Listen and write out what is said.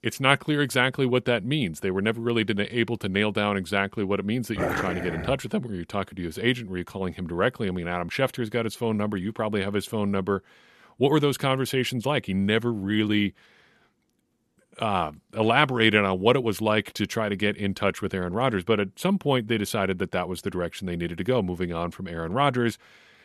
It's not clear exactly what that means. They were never really able to nail down exactly what it means that you were trying to get in touch with him. Were you talking to his agent? Were you calling him directly? I mean, Adam Schefter's got his phone number. You probably have his phone number. What were those conversations like? He never really. Uh, elaborated on what it was like to try to get in touch with Aaron Rodgers, but at some point they decided that that was the direction they needed to go, moving on from Aaron Rodgers.